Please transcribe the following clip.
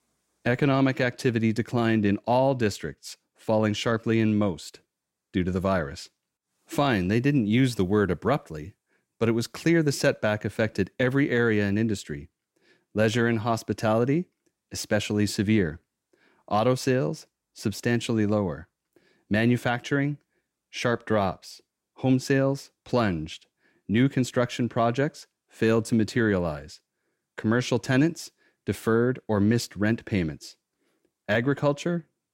Economic activity declined in all districts, falling sharply in most due to the virus. Fine, they didn't use the word abruptly but it was clear the setback affected every area and in industry leisure and hospitality especially severe auto sales substantially lower manufacturing sharp drops home sales plunged new construction projects failed to materialize commercial tenants deferred or missed rent payments agriculture